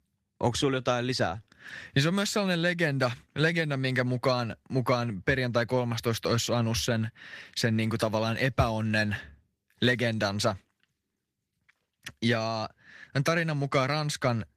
onks onko jotain lisää? Niin se on myös sellainen legenda, legenda, minkä mukaan, mukaan perjantai 13. olisi saanut sen, sen niin kuin tavallaan epäonnen legendansa. Ja tarinan mukaan Ranskan